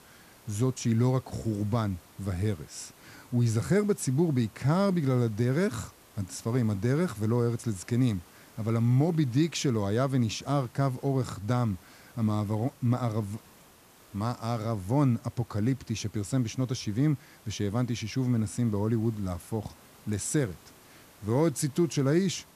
זאת שהיא לא רק חורבן והרס. הוא ייזכר בציבור בעיקר בגלל הדרך ספרים, הדרך ולא ארץ לזקנים, אבל המובי דיק שלו היה ונשאר קו אורך דם, המערבון מערב, אפוקליפטי שפרסם בשנות ה-70, ושהבנתי ששוב מנסים בהוליווד להפוך לסרט. ועוד ציטוט של האיש,